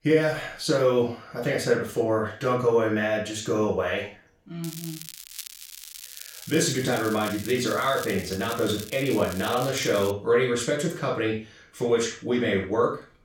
yeah so i think i said it before don't go away mad just go away mm-hmm. this is a good time to remind you that these are our opinions and not those of anyone not on the show or any respective company for which we may work